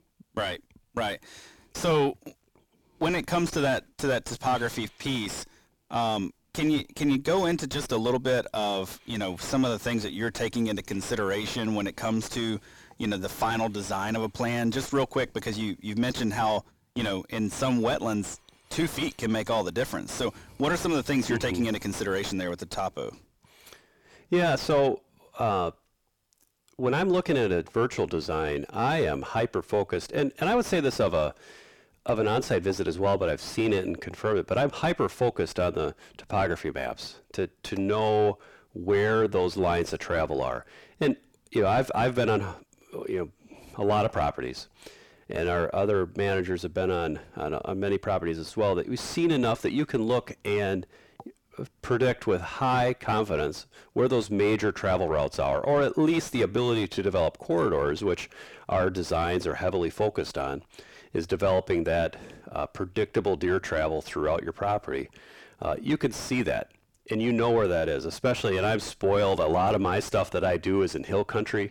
Right, right. So, when it comes to that to that topography piece, um, can you can you go into just a little bit of, you know, some of the things that you're taking into consideration when it comes to, you know, the final design of a plan, just real quick, because you you've mentioned how, you know, in some wetlands, two feet can make all the difference. So, what are some of the things you're mm-hmm. taking into consideration there with the topo? yeah, so uh, when i'm looking at a virtual design, i am hyper-focused, and, and i would say this of, a, of an on-site visit as well, but i've seen it and confirmed it, but i'm hyper-focused on the topography maps to, to know where those lines of travel are. and, you know, i've, I've been on you know, a lot of properties, and our other managers have been on, on, on many properties as well, that we have seen enough that you can look and predict with high confidence where those major travel routes are or at least the ability to develop corridors which our designs are heavily focused on is developing that uh, predictable deer travel throughout your property uh, you can see that and you know where that is especially and i've spoiled a lot of my stuff that i do is in hill country